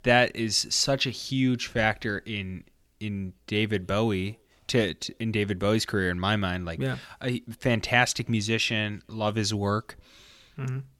that is such a huge factor in in David Bowie to, to in David Bowie's career. In my mind, like yeah. a fantastic musician, love his work.